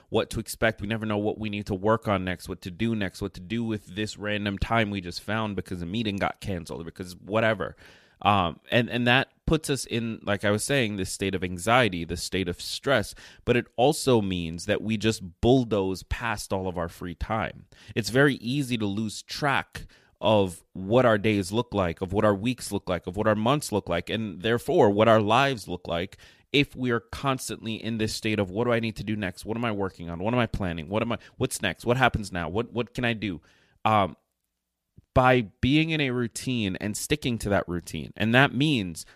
what to expect. We never know what we need to work on next, what to do next, what to do with this random time we just found because a meeting got canceled or because whatever. Um, and, and that puts us in, like I was saying, this state of anxiety, this state of stress. But it also means that we just bulldoze past all of our free time. It's very easy to lose track of what our days look like, of what our weeks look like, of what our months look like, and therefore what our lives look like. If we are constantly in this state of what do I need to do next? What am I working on? What am I planning? What am I what's next? What happens now? What what can I do? Um by being in a routine and sticking to that routine. And that means